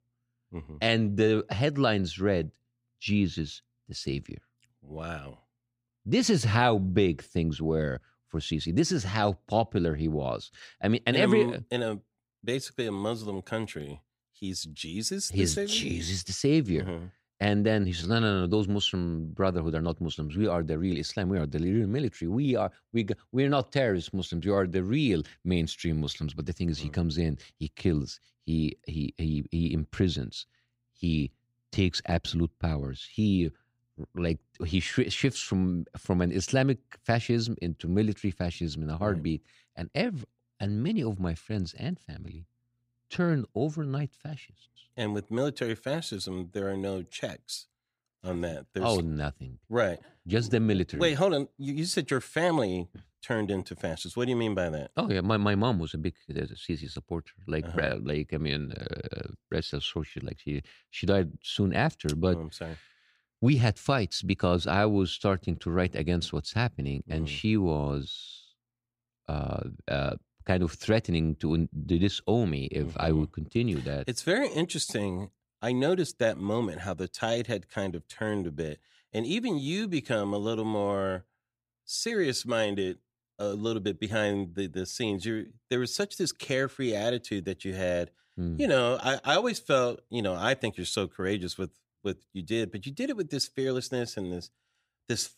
mm-hmm. and the headlines read jesus the savior wow this is how big things were for cc this is how popular he was i mean and in every a, in a basically a muslim country is Jesus the He's savior? Is Jesus the savior? Uh-huh. And then he says, "No, no, no! Those Muslim brotherhood are not Muslims. We are the real Islam. We are the real military. We are we we are not terrorist Muslims. You are the real mainstream Muslims." But the thing is, uh-huh. he comes in, he kills, he, he he he imprisons, he takes absolute powers. He like he sh- shifts from from an Islamic fascism into military fascism in a heartbeat. Uh-huh. And ev- and many of my friends and family. Turn overnight fascists, and with military fascism, there are no checks on that. There's oh, nothing, right? Just the military. Wait, hold on. You, you said your family turned into fascists. What do you mean by that? Oh yeah, my, my mom was a big a Cz supporter, like uh-huh. like I mean, uh, rest of the show, she, Like she she died soon after. But oh, I'm sorry. we had fights because I was starting to write against what's happening, and mm. she was. Uh, uh, kind of threatening to disown me if mm-hmm. I would continue that. It's very interesting. I noticed that moment, how the tide had kind of turned a bit. And even you become a little more serious-minded a little bit behind the, the scenes. You're, there was such this carefree attitude that you had. Mm. You know, I, I always felt, you know, I think you're so courageous with what you did, but you did it with this fearlessness and this this